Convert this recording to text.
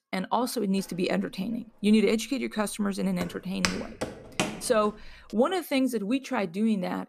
and also it needs to be entertaining. You need to educate your customers in an entertaining way. So, one of the things that we try doing that